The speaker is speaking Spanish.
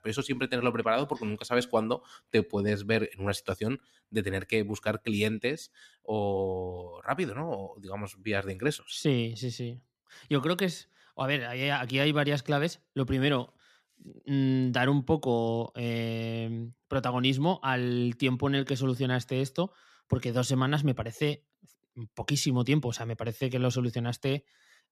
eso, siempre tenerlo preparado porque nunca sabes cuándo te puedes ver en una situación de tener que buscar clientes o rápido, ¿no? O digamos, vías de ingresos. Sí, sí, sí. Yo creo que es. A ver, aquí hay varias claves. Lo primero, dar un poco eh, protagonismo al tiempo en el que solucionaste esto, porque dos semanas me parece poquísimo tiempo, o sea, me parece que lo solucionaste